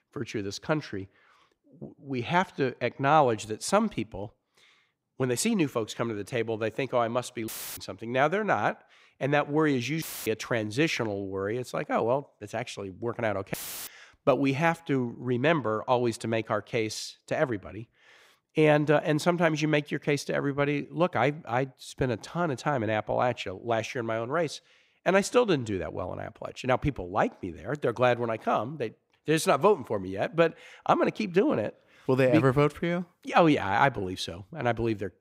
virtue of this country. We have to acknowledge that some people, when they see new folks come to the table, they think, Oh, I must be losing something. Now they're not, and that worry is usually a transitional worry. It's like, Oh, well, it's actually working out okay. But we have to remember always to make our case to everybody. And, uh, and sometimes you make your case to everybody look I, I spent a ton of time in appalachia last year in my own race and i still didn't do that well in appalachia now people like me there they're glad when i come they, they're just not voting for me yet but i'm going to keep doing it will they Be- ever vote for you yeah, oh yeah i believe so and i believe they're,